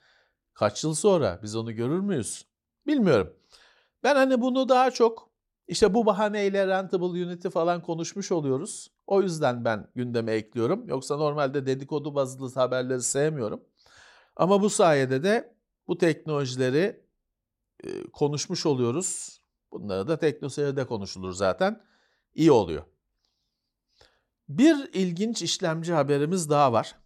kaç yıl sonra biz onu görür müyüz? Bilmiyorum. Ben hani bunu daha çok işte bu bahaneyle rentable unit'i falan konuşmuş oluyoruz. O yüzden ben gündeme ekliyorum. Yoksa normalde dedikodu bazlı haberleri sevmiyorum. Ama bu sayede de bu teknolojileri konuşmuş oluyoruz. Bunları da teknoseyirde konuşulur zaten. İyi oluyor. Bir ilginç işlemci haberimiz daha var.